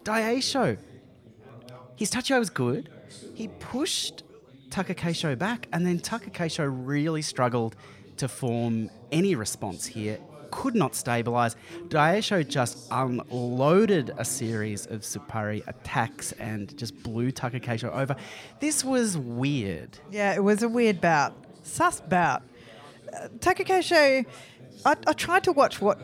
Daeisho, his touchy eye was good. He pushed Takakesho back, and then Takakesho really struggled to form any response here could not stabilise. Daisho just unloaded a series of supari attacks and just blew Takakesho over. This was weird. Yeah, it was a weird bout, sus bout. Uh, Takakesho, I, I tried to watch what